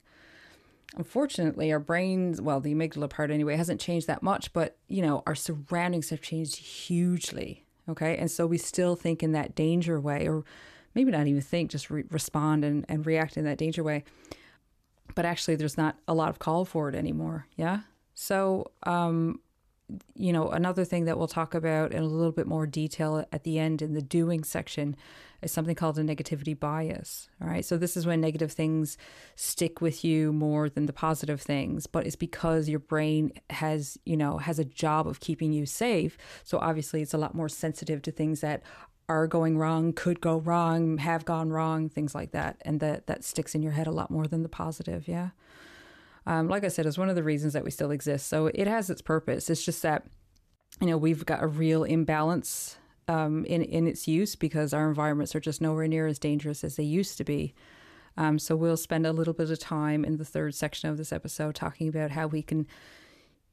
Unfortunately, our brains, well, the amygdala part anyway, hasn't changed that much, but you know our surroundings have changed hugely. okay. And so we still think in that danger way or maybe not even think, just re- respond and, and react in that danger way. But actually, there's not a lot of call for it anymore. Yeah. So, um, you know, another thing that we'll talk about in a little bit more detail at the end in the doing section is something called a negativity bias. All right. So, this is when negative things stick with you more than the positive things. But it's because your brain has, you know, has a job of keeping you safe. So, obviously, it's a lot more sensitive to things that. Are going wrong, could go wrong, have gone wrong, things like that. And that that sticks in your head a lot more than the positive. Yeah. Um, like I said, it's one of the reasons that we still exist. So it has its purpose. It's just that, you know, we've got a real imbalance um, in, in its use because our environments are just nowhere near as dangerous as they used to be. Um, so we'll spend a little bit of time in the third section of this episode talking about how we can,